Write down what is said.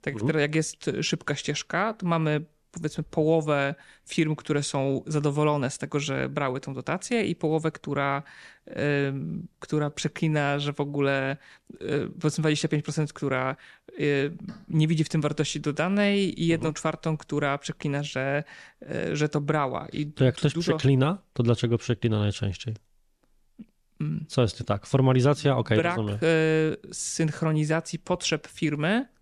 Tak, Jak jest szybka ścieżka, to mamy. Powiedzmy połowę firm, które są zadowolone z tego, że brały tą dotację, i połowę, która, y, która przeklina, że w ogóle, y, powiedzmy 25%, która y, nie widzi w tym wartości dodanej, i jedną hmm. czwartą, która przeklina, że, y, że to brała. I to jak ktoś dużo... przeklina, to dlaczego przeklina najczęściej? Co jest tak? Formalizacja, okej, okay, brak rozumiem. Y, synchronizacji potrzeb firmy